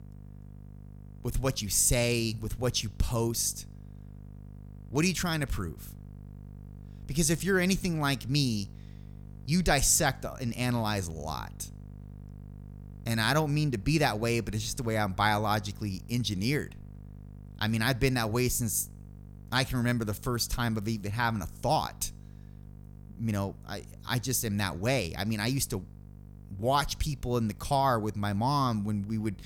with what you say with what you post what are you trying to prove because if you're anything like me you dissect and analyze a lot and i don't mean to be that way but it's just the way i'm biologically engineered i mean i've been that way since i can remember the first time of even having a thought you know i i just am that way i mean i used to watch people in the car with my mom when we would